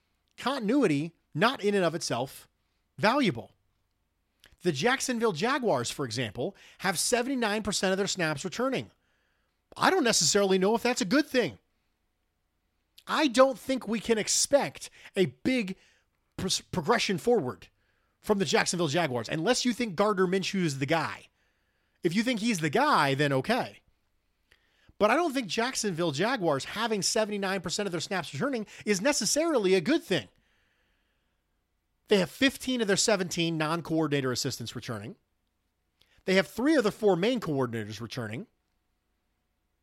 continuity not in and of itself valuable. The Jacksonville Jaguars, for example, have 79% of their snaps returning. I don't necessarily know if that's a good thing. I don't think we can expect a big progression forward from the jacksonville jaguars unless you think gardner minshew is the guy if you think he's the guy then okay but i don't think jacksonville jaguars having 79% of their snaps returning is necessarily a good thing they have 15 of their 17 non-coordinator assistants returning they have three of the four main coordinators returning